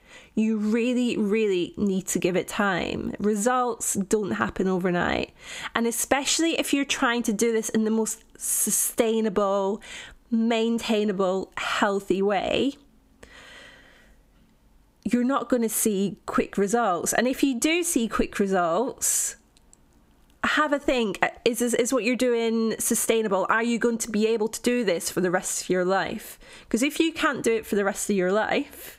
You really, really need to give it time. Results don't happen overnight. And especially if you're trying to do this in the most sustainable, maintainable, healthy way. You're not going to see quick results, and if you do see quick results, have a think: is, is is what you're doing sustainable? Are you going to be able to do this for the rest of your life? Because if you can't do it for the rest of your life,